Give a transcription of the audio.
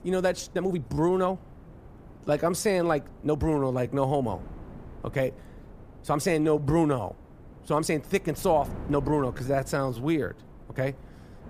You know that, sh- that movie Bruno? Like, I'm saying like, no Bruno, like no homo. Okay? So I'm saying no Bruno. So I'm saying thick and soft, no Bruno, because that sounds weird. Okay?